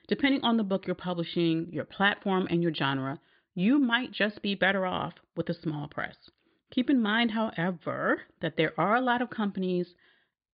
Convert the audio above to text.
Depending on the book you're publishing, your platform, and your genre, you might just be better off with a small press. Keep in mind, however, that there are a lot of companies,